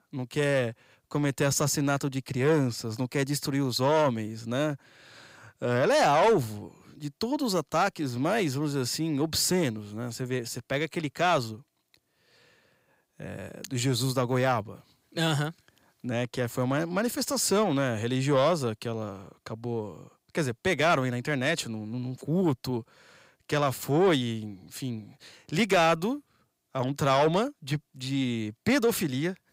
não quer cometer assassinato de crianças, não quer destruir os homens, né? Ela é alvo de todos os ataques mais, vamos assim, obscenos, né? Você, vê, você pega aquele caso é, do Jesus da Goiaba, uh-huh. né? que foi uma manifestação né? religiosa que ela acabou... Quer dizer, pegaram aí na internet, num, num culto que ela foi, enfim, ligado... Há um trauma de, de pedofilia,